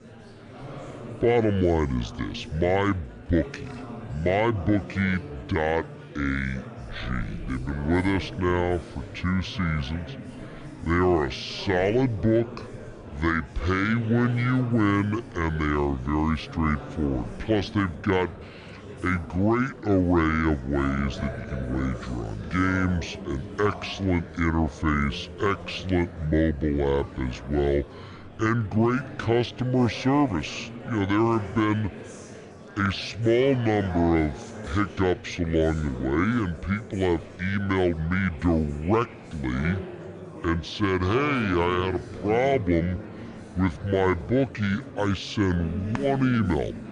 bottom line is this my bookie mybookie.ag they've been with us now for two seasons they are a solid book they pay when you win and they are very straightforward plus they've got a great array of ways that you can wager on games an excellent interface excellent mobile app as well and great customer service you know there have been a small number of hiccups along the way, and people have emailed me directly and said, "Hey, I had a problem with my bookie." I send one email,